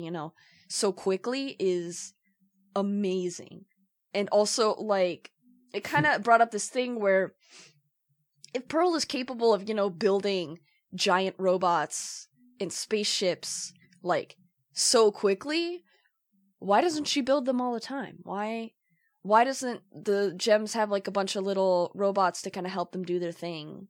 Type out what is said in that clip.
you know so quickly is amazing and also like it kind of brought up this thing where if pearl is capable of you know building Giant robots in spaceships, like so quickly. Why doesn't she build them all the time? Why why doesn't the gems have like a bunch of little robots to kind of help them do their thing?